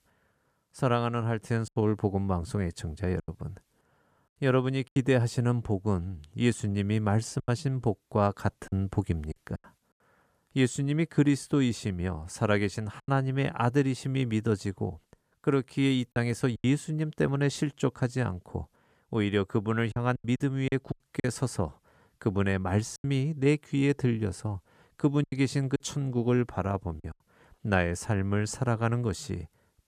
사랑하는 할튼 서울 복음 방송의 청자 여러분, 여러분이 기대하시는 복은 예수님이 말씀하신 복과 같은 복입니까? 예수님이 그리스도이시며 살아계신 하나님의 아들이심이 믿어지고 그렇기에 이 땅에서 예수님 때문에 실족하지 않고 오히려 그분을 향한 믿음 위에 굳게 서서 그분의 말씀이 내 귀에 들려서 그분이 계신 그 천국을 바라보며 나의 삶을 살아가는 것이.